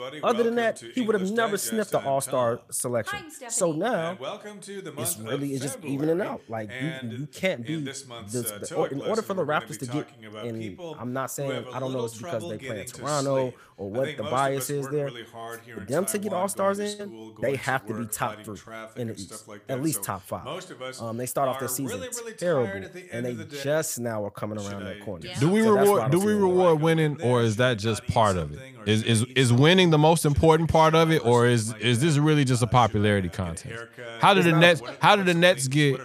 Other than that, he would have never sniffed an all-star selection. So now it's really it's just evening out. Like you you can't be this, the in order for the Raptors to get and I'm not saying I don't know it's because they play in Toronto or what the bias is there. For them to get all stars in, they have to be top three in the East, at least top five. Um, they start off their season terrible and they just now are coming around that corner. Do we so reward do we reward it. winning, or is that just part of it? Is is is winning the most important part of it, or is is this really just a popularity contest? How do the Nets a, how do the Nets get